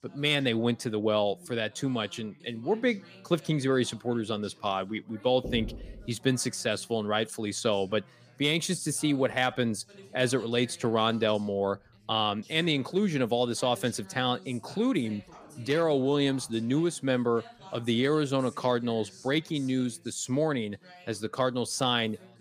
but man, they went to the well for that too much. And, and we're big Cliff Kingsbury supporters on this pod. We we both think he's been successful and rightfully so. But be anxious to see what happens as it relates to Rondell Moore um, and the inclusion of all this offensive talent, including Daryl Williams, the newest member of the Arizona Cardinals. Breaking news this morning: as the Cardinals signed